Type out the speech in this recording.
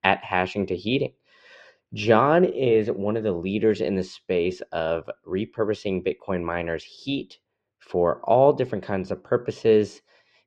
at Hashing to Heating. John is one of the leaders in the space of repurposing Bitcoin miners' heat for all different kinds of purposes.